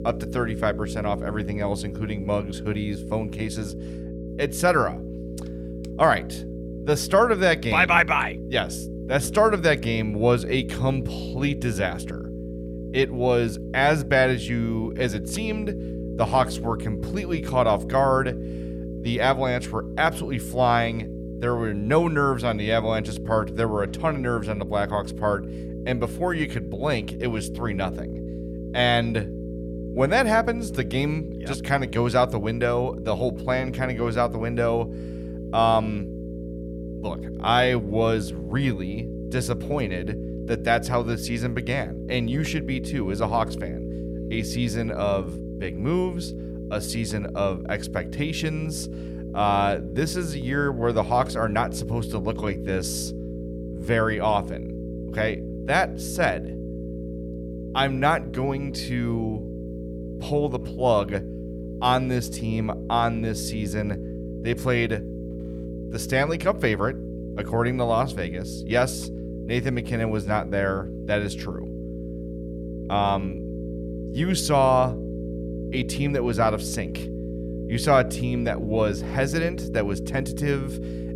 up to thirty-five percent off everything else, including mugs, hoodies, phone cases, etc. All right. The start of that game. Bye, bye, bye. Yes. That start of that game was a complete disaster. It was as bad as you as it seemed. The Hawks were completely caught off guard. The Avalanche were absolutely flying. There were no nerves on the Avalanche's part. There were a ton of nerves on the Blackhawks part. And before you could blink, it was three nothing. And when that happens, the game yep. just kind of goes out the window. The whole plan kind of goes out the window. Um look i was really disappointed that that's how the season began and you should be too as a hawks fan a season of big moves a season of expectations uh, this is a year where the hawks are not supposed to look like this very often okay that said i'm not going to pull the plug on this team on this season they played the Stanley Cup favorite, according to Las Vegas. Yes, Nathan McKinnon was not there. That is true. Um, you saw a team that was out of sync. You saw a team that was hesitant, that was tentative.